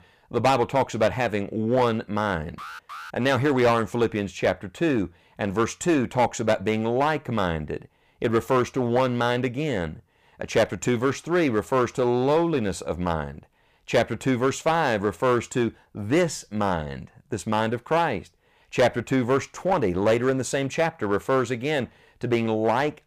the Bible talks about having one mind. And now here we are in Philippians chapter 2, and verse 2 talks about being like-minded. It refers to one mind again. Chapter 2 verse 3 refers to lowliness of mind. Chapter 2 verse 5 refers to this mind, this mind of Christ. Chapter 2 verse 20 later in the same chapter refers again to being